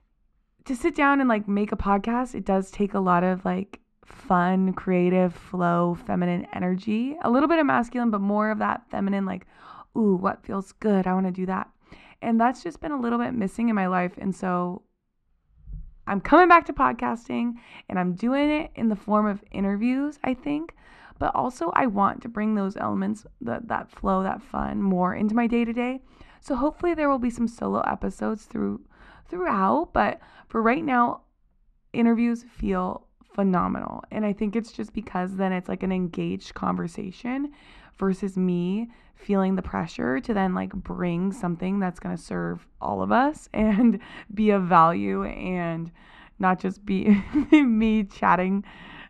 to sit down and like make a podcast, it does take a lot of like fun, creative flow, feminine energy. A little bit of masculine, but more of that feminine, like, ooh, what feels good? I wanna do that. And that's just been a little bit missing in my life. And so I'm coming back to podcasting and I'm doing it in the form of interviews, I think. But also, I want to bring those elements, the, that flow, that fun, more into my day to day. So hopefully, there will be some solo episodes through, throughout. But for right now, interviews feel. Phenomenal. And I think it's just because then it's like an engaged conversation versus me feeling the pressure to then like bring something that's going to serve all of us and be of value and not just be me chatting